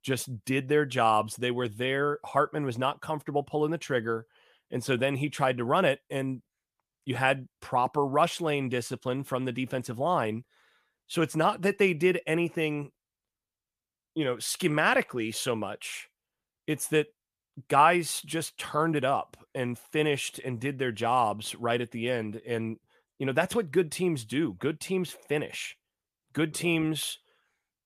just did their jobs they were there hartman was not comfortable pulling the trigger and so then he tried to run it and you had proper rush lane discipline from the defensive line so it's not that they did anything you know schematically so much it's that guys just turned it up and finished and did their jobs right at the end and you know that's what good teams do good teams finish good teams